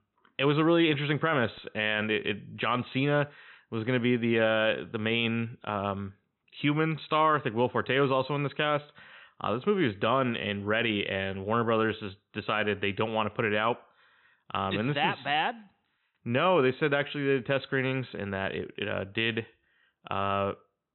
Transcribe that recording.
it was a really interesting premise, and it, it John Cena was going to be the uh, the main. Um, human star, I think Will Forteo is also in this cast. Uh, this movie is done and ready and Warner Brothers has decided they don't want to put it out. Um, is and this that is that bad? No, they said actually they did test screenings and that it, it uh, did uh,